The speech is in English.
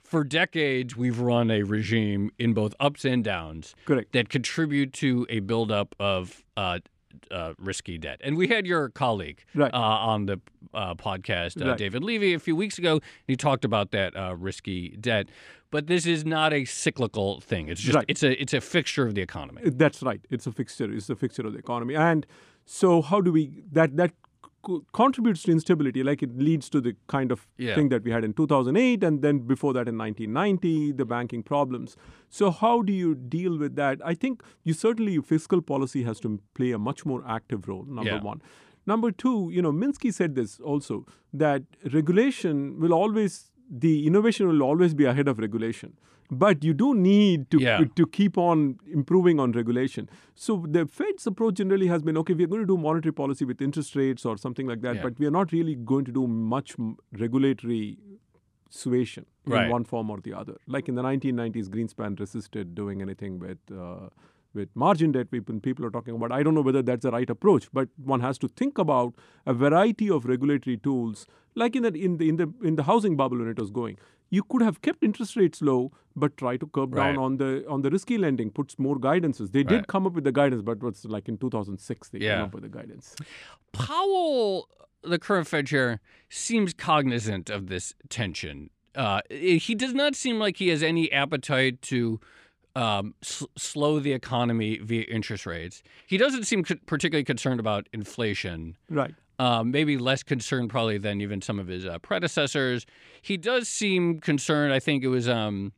for decades, we've run a regime in both ups and downs Correct. that contribute to a buildup of uh, uh, risky debt. And we had your colleague right. uh, on the uh, podcast, uh, right. David Levy, a few weeks ago. He talked about that uh, risky debt. But this is not a cyclical thing. It's just right. it's a it's a fixture of the economy. That's right. It's a fixture. It's a fixture of the economy. And so, how do we that that contributes to instability like it leads to the kind of yeah. thing that we had in 2008 and then before that in 1990 the banking problems so how do you deal with that i think you certainly fiscal policy has to play a much more active role number yeah. one number two you know minsky said this also that regulation will always the innovation will always be ahead of regulation, but you do need to yeah. qu- to keep on improving on regulation. So the Fed's approach generally has been okay. We are going to do monetary policy with interest rates or something like that, yeah. but we are not really going to do much m- regulatory suasion in right. one form or the other. Like in the 1990s, Greenspan resisted doing anything with. Uh, with margin debt, when people are talking about. I don't know whether that's the right approach, but one has to think about a variety of regulatory tools. Like in the in the in the, in the housing bubble when it was going, you could have kept interest rates low, but try to curb right. down on the on the risky lending. Puts more guidances. They right. did come up with the guidance, but it was like in 2006, they yeah. came up with the guidance. Powell, the current Fed chair, seems cognizant of this tension. Uh, he does not seem like he has any appetite to. Slow the economy via interest rates. He doesn't seem particularly concerned about inflation. Right. Um, Maybe less concerned, probably than even some of his uh, predecessors. He does seem concerned. I think it was, um,